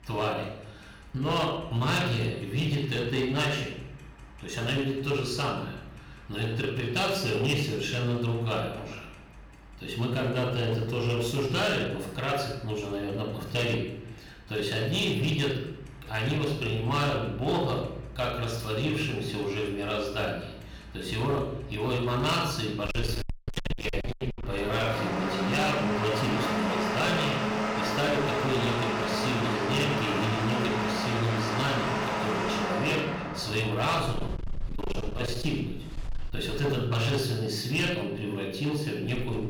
твари. Но магия видит это иначе. То есть она видит то же самое. Но интерпретация у ней совершенно другая уже. То есть мы когда-то это тоже обсуждали, но вкратце нужно, наверное, повторить. То есть одни видят, они воспринимают Бога как растворившимся уже в мироздании. То есть его, его эманации, божественная энергия, они по иерархии бытия воплотились в мироздание и стали такой некой пассивной энергией или некой пассивным знанием, которое человек своим разумом должен постигнуть. То есть вот этот божественный свет, он превратился в некую